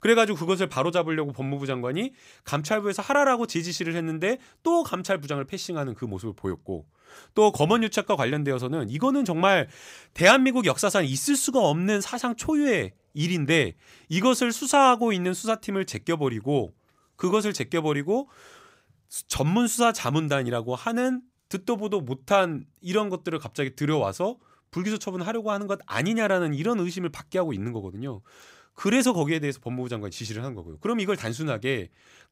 그것을 바로잡으려고 법무부장관이 감찰부에서 하라라고 지지시를 했는데 또 감찰부장을 패싱하는 그 모습을 보였고 또 검언 유착과 관련되어서는 이거는 정말 대한민국 역사상 있을 수가 없는 사상 초유의 일인데 이것을 수사하고 있는 수사팀을 제껴버리고 그것을 제껴버리고 전문수사자문단이라고 하는 듣도 보도 못한 이런 것들을 갑자기 들여와서 불기소 처분하려고 하는 것 아니냐라는 이런 의심을 받게 하고 있는 거거든요. 그래서 거기에 대해서 법무부 장관이 지시를 한 거고요. 그럼 이걸 단순하게